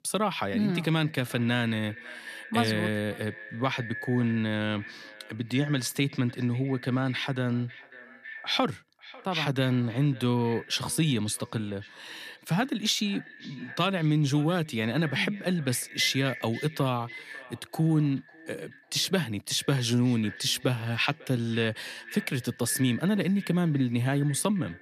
بصراحة يعني انت كمان كفنانة الواحد بيكون بده يعمل ستيتمنت انه هو كمان حدا حر طبعا حدا عنده شخصية مستقلة فهذا الإشي طالع من جواتي، يعني أنا بحب البس أشياء أو قطع تكون بتشبهني بتشبه جنوني بتشبه حتى فكرة التصميم أنا لإني كمان بالنهاية مصمم